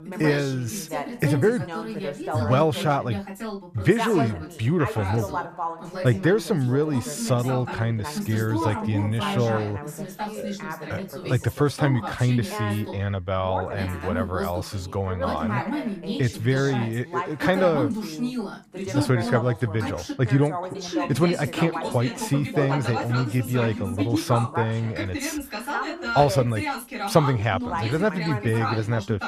is it's a very well shot, like visually beautiful movie. Like, there's some really subtle kind of scares. Like, the initial, uh, uh, like the first time you kind of see Annabelle and whatever else is going on, it's very, it, it kind of, best way to describe it, like the vigil. Like, you don't, it's when I can't quite see things. They only give you like a little something, and it's, all of a sudden like something happens like, it doesn't have to be big it doesn't have to